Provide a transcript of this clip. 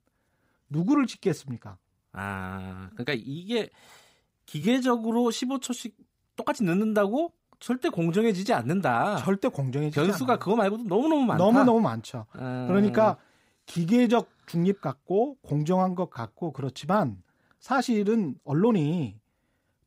누구를 짓겠습니까? 아, 그러니까 이게 기계적으로 15초씩 똑같이 넣는다고 절대 공정해지지 않는다. 절대 공정해지지 않는다. 변수가 않아. 그거 말고도 너무너무 많다. 너무너무 많죠. 음. 그러니까 기계적 중립 같고 공정한 것 같고 그렇지만 사실은 언론이